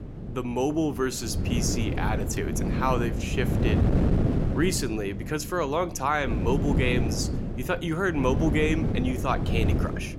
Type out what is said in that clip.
the mobile versus pc attitudes and how they've shifted recently because for a long time mobile games you thought you heard mobile game and you thought candy crush